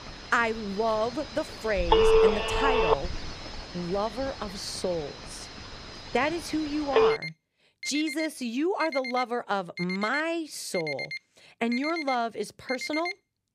I love the phrase and the title, lover of souls. That is who you are. Jesus, you are the lover of my soul, and your love is personal